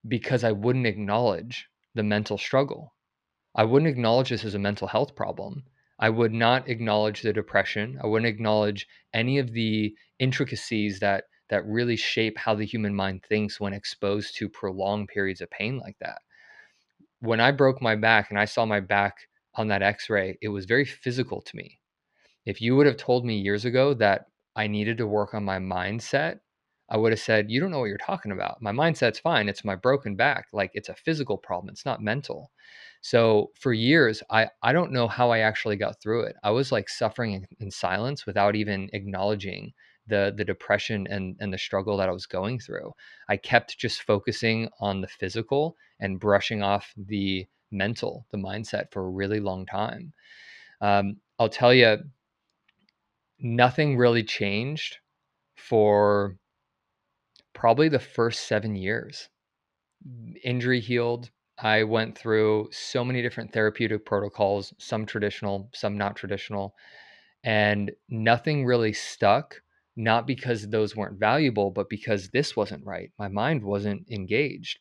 because I wouldn't acknowledge the mental struggle i wouldn't acknowledge this as a mental health problem i would not acknowledge the depression i wouldn't acknowledge any of the intricacies that that really shape how the human mind thinks when exposed to prolonged periods of pain like that when i broke my back and i saw my back on that x-ray it was very physical to me if you would have told me years ago that i needed to work on my mindset I would have said, You don't know what you're talking about. My mindset's fine. It's my broken back. Like it's a physical problem, it's not mental. So, for years, I, I don't know how I actually got through it. I was like suffering in, in silence without even acknowledging the, the depression and, and the struggle that I was going through. I kept just focusing on the physical and brushing off the mental, the mindset for a really long time. Um, I'll tell you, nothing really changed for probably the first 7 years. Injury healed. I went through so many different therapeutic protocols, some traditional, some not traditional, and nothing really stuck, not because those weren't valuable, but because this wasn't right. My mind wasn't engaged.